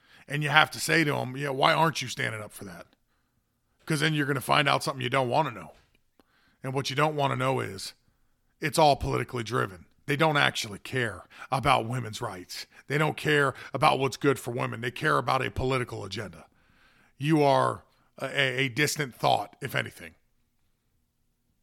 and you have to say to them, Yeah, why aren't you standing up for that? Because then you're going to find out something you don't want to know. And what you don't want to know is, it's all politically driven. They don't actually care about women's rights. They don't care about what's good for women. They care about a political agenda. You are a, a distant thought, if anything.